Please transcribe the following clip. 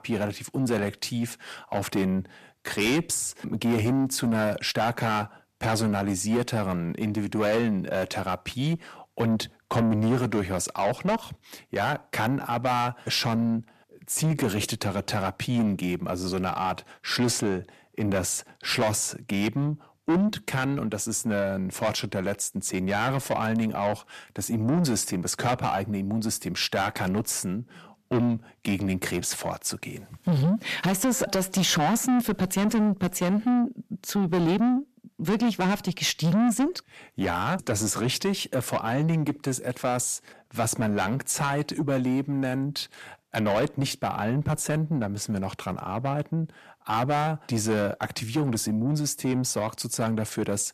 relativ unselektiv auf den Krebs, gehe hin zu einer stärker personalisierteren, individuellen äh, Therapie und kombiniere durchaus auch noch. Ja, kann aber schon zielgerichtetere Therapien geben, also so eine Art Schlüssel in das Schloss geben. Und kann, und das ist ein Fortschritt der letzten zehn Jahre, vor allen Dingen auch das Immunsystem, das körpereigene Immunsystem stärker nutzen, um gegen den Krebs vorzugehen. Mhm. Heißt das, dass die Chancen für Patientinnen und Patienten zu überleben wirklich wahrhaftig gestiegen sind? Ja, das ist richtig. Vor allen Dingen gibt es etwas, was man Langzeitüberleben nennt. Erneut nicht bei allen Patienten, da müssen wir noch dran arbeiten, aber diese Aktivierung des Immunsystems sorgt sozusagen dafür, dass